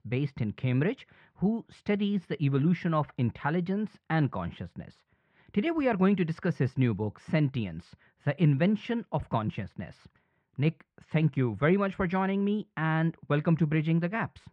based in Cambridge who studies the evolution of intelligence and consciousness. Today we are going to discuss his new book, Sentience The Invention of Consciousness. Nick, thank you very much for joining me and welcome to Bridging the Gaps.